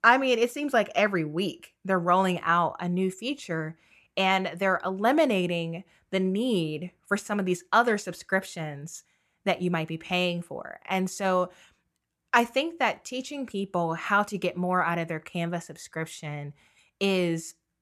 I mean, it seems like every week they're rolling out a new feature and they're eliminating the need for some of these other subscriptions that you might be paying for. And so, I think that teaching people how to get more out of their Canva subscription is